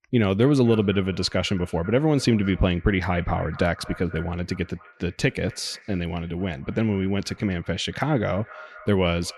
you know, there was a little bit of a discussion before, but everyone seemed to be playing pretty high powered decks because they wanted to get the, the tickets and they wanted to win. But then when we went to Command Fest Chicago, there was